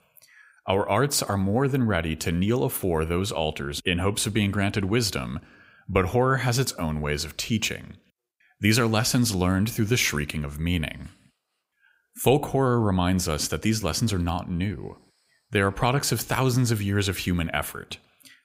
Our arts are more than ready to kneel afore those altars in hopes of being granted wisdom, but horror has its own ways of teaching. These are lessons learned through the shrieking of meaning. Folk horror reminds us that these lessons are not new, they are products of thousands of years of human effort.